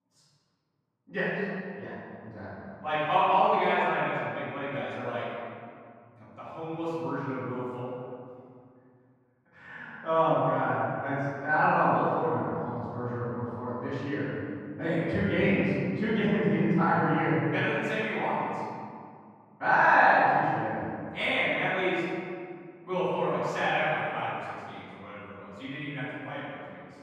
Yes. Yeah. Exactly. Like all, all the guys that I mentioned, the big play guys are like you know, the homeless version of Will Fuller. Oh God. It's, I don't know. Will Fuller might be the homeless version of Will Fuller this year. I Maybe two games. Two games the entire year. Better than Sammy Watkins. Ah, touche. And at least Will Fuller like sat out like five or six games or whatever it was. So you didn't even have to play him those weeks.